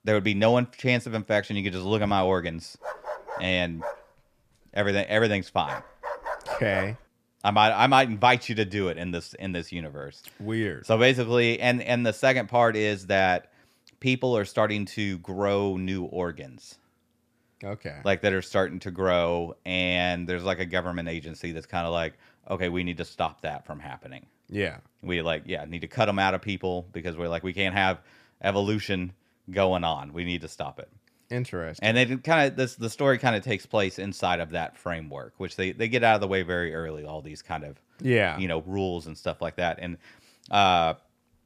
There would be no chance of infection. You could just look at my organs and everything everything's fine. Okay. I might I might invite you to do it in this in this universe. Weird. So basically, and and the second part is that people are starting to grow new organs okay like that are starting to grow and there's like a government agency that's kind of like okay we need to stop that from happening yeah we like yeah need to cut them out of people because we're like we can't have evolution going on we need to stop it interesting and it kind of this the story kind of takes place inside of that framework which they they get out of the way very early all these kind of yeah you know rules and stuff like that and uh